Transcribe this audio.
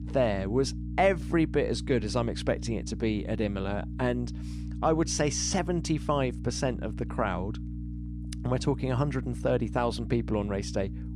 there was every bit as good as I'm expecting it to be at Imola. And I would say 75% of the crowd, and we're talking 130,000 people on race day,